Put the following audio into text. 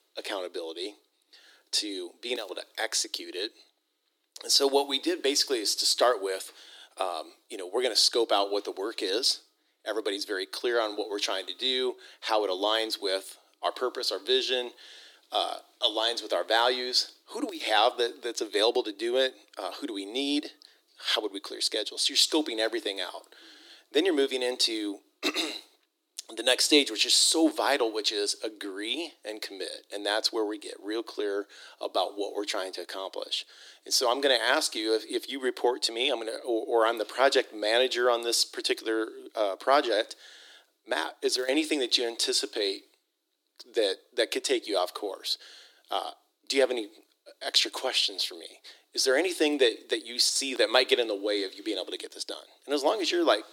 accountability to being able to execute it. And so what we did basically is to start with, um, you know, we're gonna scope out what the work is. Everybody's very clear on what we're trying to do, how it aligns with our purpose, our vision. Uh, aligns with our values, who do we have that, that's available to do it? Uh, who do we need? How would we clear schedule? So you're scoping everything out. Mm-hmm. Then you're moving into the next stage, which is so vital, which is agree and commit. And that's where we get real clear about what we're trying to accomplish. And so I'm going to ask you, if, if you report to me, I'm going or, or I'm the project manager on this particular uh, project, Matt, is there anything that you anticipate that, that could take you off course. Uh, do you have any extra questions for me? Is there anything that, that you see that might get in the way of you being able to get this done? And as long as you're like,